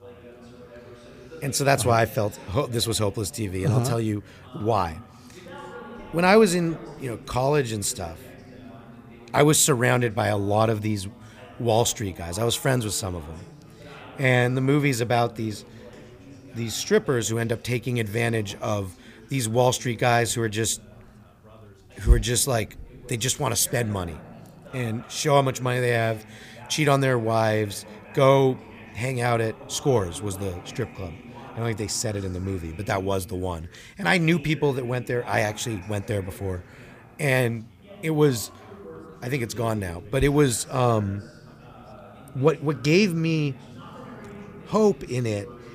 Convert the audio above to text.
And so that's uh-huh. why I felt ho- this was hopeless TV, and uh-huh. I'll tell you why. When I was in, you know, college and stuff, I was surrounded by a lot of these Wall Street guys. I was friends with some of them. And the movie's about these these strippers who end up taking advantage of these Wall Street guys who are just who are just like they just want to spend money, and show how much money they have. Cheat on their wives. Go hang out at Scores. Was the strip club? I don't think they said it in the movie, but that was the one. And I knew people that went there. I actually went there before, and it was. I think it's gone now, but it was. Um, what what gave me hope in it